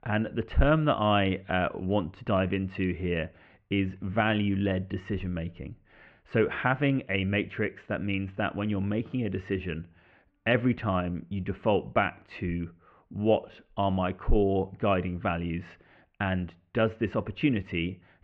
And the term that I uh, want to dive into here is value led decision making. So having a matrix that means that when you're making a decision, every time you default back to what are my core guiding values and does this opportunity